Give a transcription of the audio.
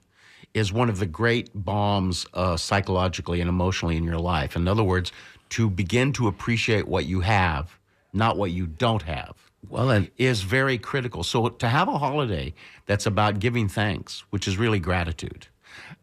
one of the great bombs uh, psychologically and emotionally in your life. In other words, to begin to appreciate what you have, not what you don't have. Well, and- is very critical. So to have a holiday that's about giving thanks, which is really